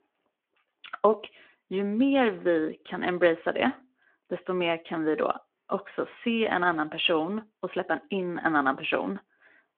Och ju mer vi kan embracea det, desto mer kan vi då också se en annan person och släppa in en annan person